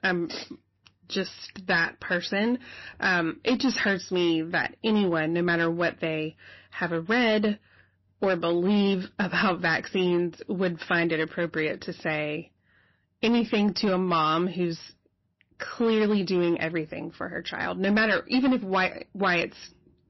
i'm just that person um, it just hurts me that anyone no matter what they have a read or believe about vaccines would find it appropriate to say anything to a mom who's clearly doing everything for her child no matter even if why why it's